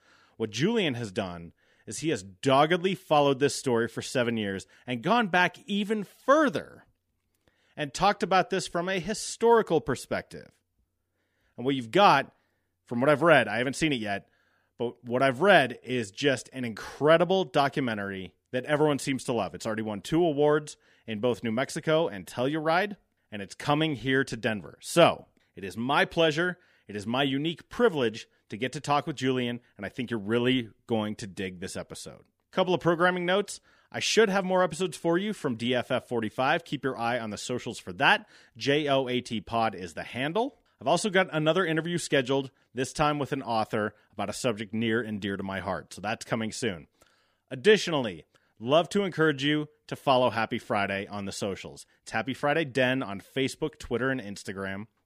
What Julian has done. Is he has doggedly followed this story for seven years and gone back even further and talked about this from a historical perspective? And what you've got, from what I've read, I haven't seen it yet, but what I've read is just an incredible documentary that everyone seems to love. It's already won two awards in both New Mexico and Telluride, and it's coming here to Denver. So it is my pleasure. It is my unique privilege to get to talk with Julian and I think you're really going to dig this episode. Couple of programming notes. I should have more episodes for you from DFF45. Keep your eye on the socials for that. JOAT pod is the handle. I've also got another interview scheduled this time with an author about a subject near and dear to my heart, so that's coming soon. Additionally, Love to encourage you to follow Happy Friday on the socials. It's Happy Friday Den on Facebook, Twitter, and Instagram.